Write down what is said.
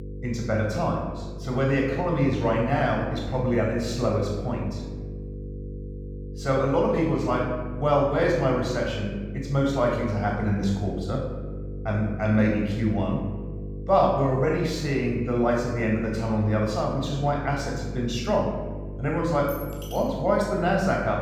into better times. So where the economy is right now is probably at its slowest point. So a lot of people is like, well, where's my recession? It's most likely to happen in this quarter and, and maybe Q1. But we're already seeing the light at the end of the tunnel on the other side, which is why assets have been strong. And everyone's like, "What? Why is the Nasdaq up